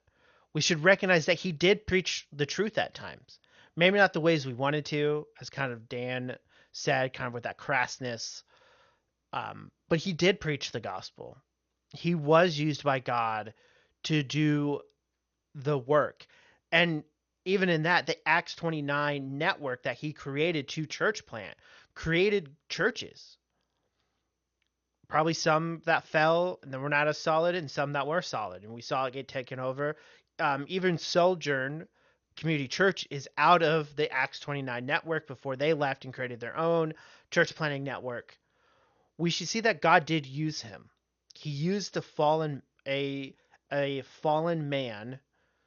we should recognize that he did preach the truth at times maybe not the ways we wanted to as kind of Dan said kind of with that crassness. Um, but he did preach the gospel. He was used by God to do the work. And even in that, the Acts 29 network that he created to church plant created churches, probably some that fell and then were not as solid and some that were solid. And we saw it get taken over. Um, even Sojourn Community Church is out of the Acts 29 network before they left and created their own church planning network. We should see that God did use him. He used a fallen, a a fallen man,